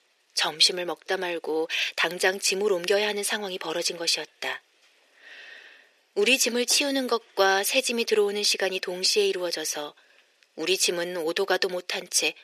점심을 먹다 말고 당장 짐을 옮겨야 하는 상황이 벌어진 것이었다. 우리 짐을 치우는 것과 새짐이 들어오는 시간이 동시에 이루어져서 우리 짐은 오도 가도 못한 채